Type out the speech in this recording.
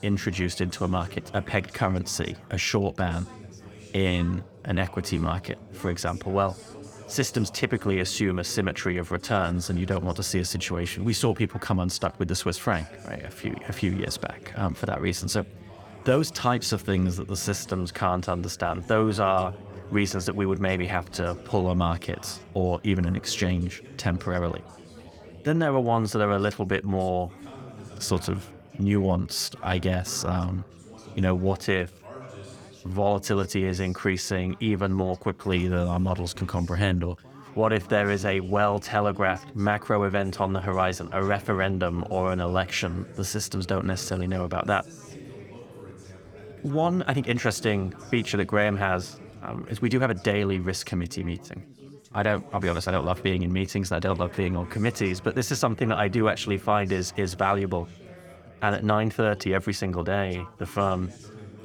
introduced into a market, a pegged currency, a short ban in an equity market, for example? Well, systems typically assume a symmetry of returns and you don't want to see a situation. We saw people come unstuck with the Swiss franc right, a, few, a few years back um, for that reason. So those types of things that the systems can't understand, those are reasons that we would maybe have to pull a market or even an exchange temporarily. Then there are ones that are a little bit more sort of nuanced, I guess. Um, you know, what if volatility is increasing even more quickly than our models can comprehend? Or what if there is a well telegraphed macro event on the horizon, a referendum or an election? The systems don't necessarily know about that. One, I think, interesting feature that Graham has um, is we do have a daily risk committee meeting i don't, i'll be honest, i don't love being in meetings and i don't love being on committees, but this is something that i do actually find is, is valuable. and at 9.30 every single day, the firm,